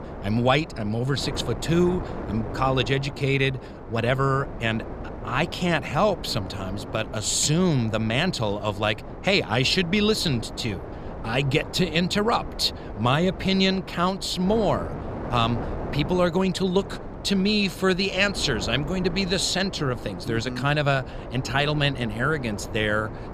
I'm white, I'm over six foot two, I'm college educated, whatever. And I can't help sometimes but assume the mantle of like, hey, I should be listened to. I get to interrupt, my opinion counts more. Um people are going to look to me for the answers i'm going to be the center of things there's mm-hmm. a kind of a entitlement and arrogance there